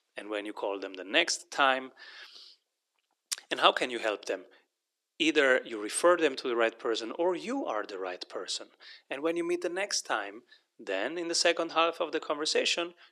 And when you call them the next time, and how can you help them? Either you refer them to the right person or you are the right person. And when you meet the next time, then in the second half of the conversation,